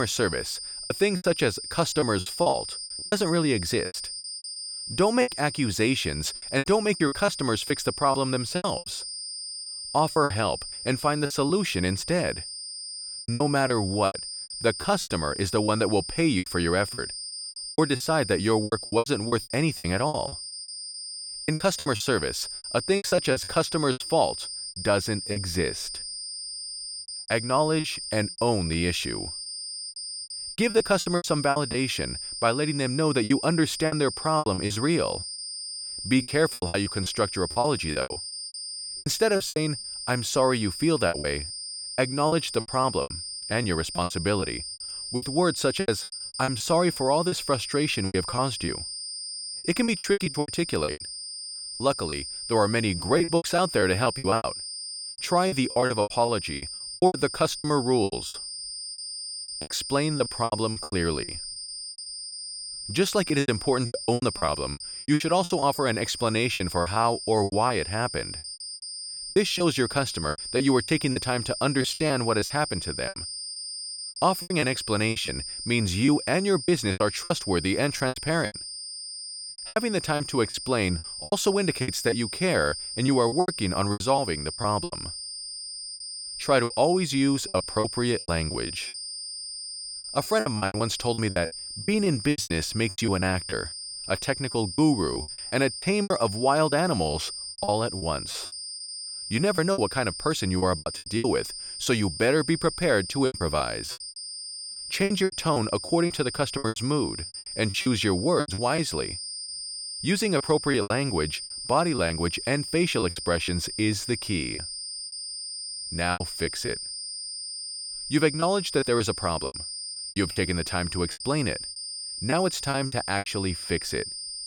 service, a thing such as customer's fault doesn't really exist. Don't make accusations and don't make your customers fix the problem themselves. Offer help and find the solution instead. No matter what, the customer is the one that will pay you for your effort, or decide that your work wasn't worth anything at all. In customer service, a thing such as customer's fault doesn't exist. Acknowledge and own the issue. Give the customer some validation by letting them know that you understand their problem is real. Be careful how you construct your apology, though. Instead of saying, I'm sorry you feel that way, acknowledge the problem. And your responsibility, with words such as, I'm sorry for all this frustration we have caused you. It can be tricky to articulate. Luckily, there are many great books out there to help you out. Try The Art of Apology or The Customer Rules. Explain the Problem Clearly. Just like it is important to own the problem, you should also offer an explanation for how or why it happened. This shows your customer that you are taking the time to understand what has happened to them. Offering an explanation means you and your business are trustworthy and transparent. Having the time to explain also indicates that you care and you are working on resolving the problem. Try to Always Use Appropriate Language A friend of mine once told me that "...being in business makes you an actor, a technical guru, and a tamer of wild animals all at once." You never know what kind of person you are about to deal with, so you better be prepared to improvise. Change your tone according to the customer's mood and choose your words wisely. Using appropriate language, body language, and facial expressions is the key. Now fix it. You've acknowledged that there is a problem. You've taken the time to explain it. Now it's time to actually fix it.